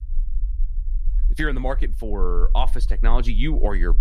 if you're in the market for office technology, you or your